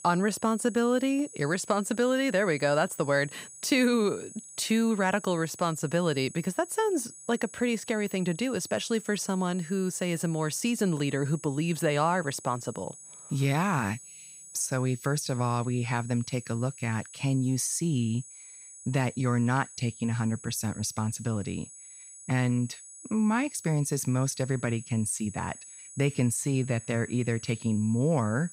unresponsibility irresponsibility there we go that's the word to to radical responsibility because that sounds like a pretty scary thing to do especially for someone who say is a more seasoned leader who believes they are responsible yeah so we first of all we have them take a look at can you see that you're not taking 100% responsibility and my experience is most everybody can see that they can see that they're either taking more